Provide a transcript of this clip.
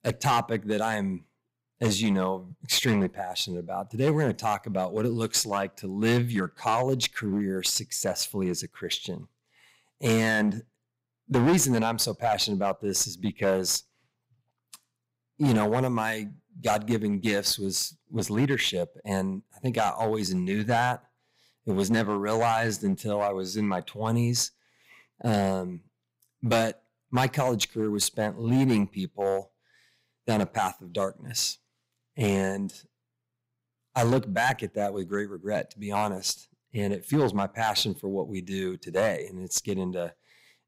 a topic that I'm, as you know, extremely passionate about. Today, we're going to talk about what it looks like to live your college career successfully as a Christian. And the reason that I'm so passionate about this is because, you know, one of my. God-given gifts was was leadership, and I think I always knew that. It was never realized until I was in my twenties. Um, but my college career was spent leading people down a path of darkness. And I look back at that with great regret, to be honest, and it fuels my passion for what we do today, and it's getting to